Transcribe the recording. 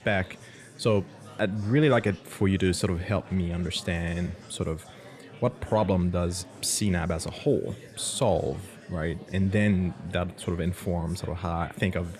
So I'd really like it for you to sort of help me understand sort of what problem does CNAB as a whole solve, right? And then that sort of informs sort of how I think of